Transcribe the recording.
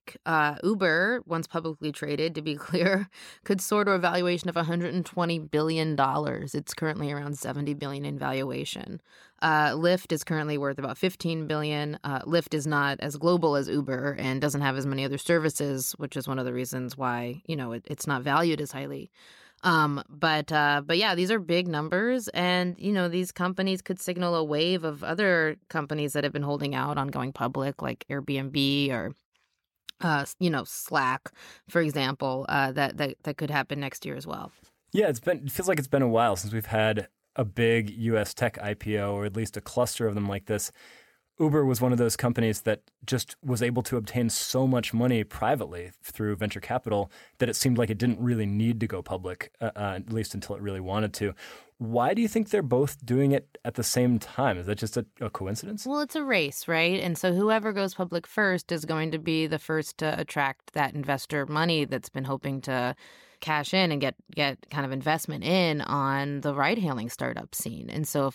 Uh, Uber, once publicly traded, to be clear, could soar to a valuation of $120 billion. It's currently around $70 billion in valuation. Uh, Lyft is currently worth about $15 billion. Uh, Lyft is not as global as Uber and doesn't have as many other services, which is one of the reasons why, you know, it, it's not valued as highly um, but uh, but yeah, these are big numbers, and you know these companies could signal a wave of other companies that have been holding out on going public, like Airbnb or uh, you know Slack, for example. Uh, that that that could happen next year as well. Yeah, it's been it feels like it's been a while since we've had a big U.S. tech IPO, or at least a cluster of them like this. Uber was one of those companies that just was able to obtain so much money privately through venture capital that it seemed like it didn't really need to go public, uh, uh, at least until it really wanted to. Why do you think they're both doing it at the same time? Is that just a, a coincidence? Well, it's a race, right? And so whoever goes public first is going to be the first to attract that investor money that's been hoping to. Cash in and get get kind of investment in on the ride hailing startup scene. And so, if